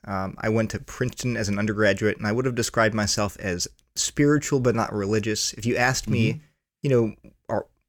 Um, I went to Princeton as an undergraduate and I would have described myself as spiritual but not religious. If you asked me, mm-hmm. you know, are,